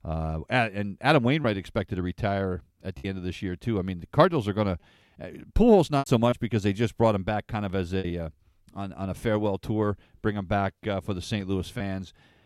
uh, and adam wainwright expected to retire at the end of this year too i mean the cardinals are going to uh, pull not so much because they just brought him back kind of as a uh, on, on a farewell tour bring him back uh, for the st louis fans